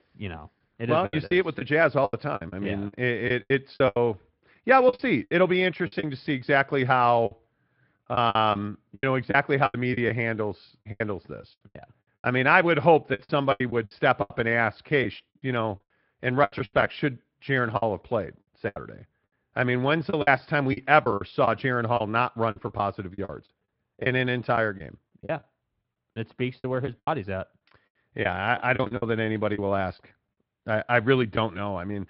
you know, it is well what you it see is. it with the Jazz all the time. I mean, yeah. it, it it so. Yeah, we'll see. It'll be interesting to see exactly how, um, you know, exactly how the media handles handles this. Yeah. I mean, I would hope that somebody would step up and ask, "Case, you know, in retrospect, should Jaron Hall have played Saturday?" I mean, when's the last time we ever saw Jaron Hall not run for positive yards in an entire game? Yeah, it speaks to where his body's at. Yeah, I, I don't know that anybody will ask. I, I really don't know. I mean,